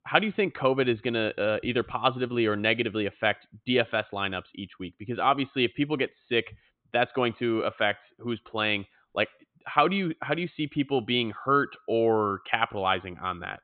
How do you think COVID is going to uh, either positively or negatively affect DFS lineups each week? Because obviously, if people get sick, that's going to affect who's playing. Like, how do you how do you see people being hurt or capitalizing on that?